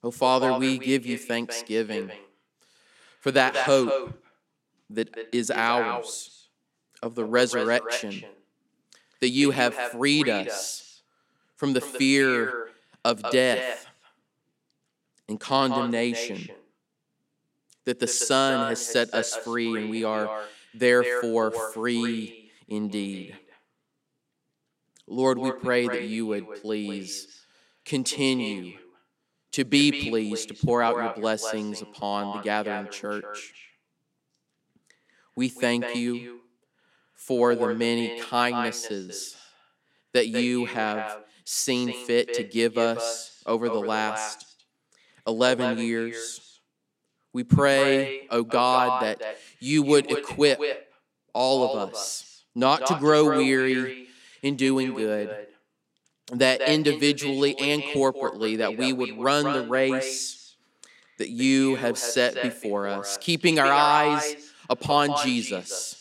Oh, Father, we give you thanksgiving for that hope that is ours of the resurrection. That you have freed us from the fear of death and condemnation, that the Son has set us free and we are therefore free indeed. Lord, we pray that you would please continue to be pleased to pour out your blessings upon the gathering church. We thank you for the many kindnesses that you have seen fit to give us over the last 11 years we pray o oh god that you would equip all of us not to grow weary in doing good that individually and corporately that we would run the race that you have set before us keeping our eyes upon jesus